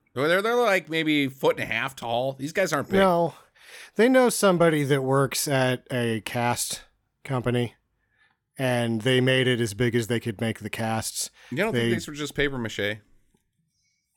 They're, they're like maybe foot and a half tall. These guys aren't big. No, they know somebody that works at a cast company. And they made it as big as they could make the casts. You don't they, think these were just paper mache?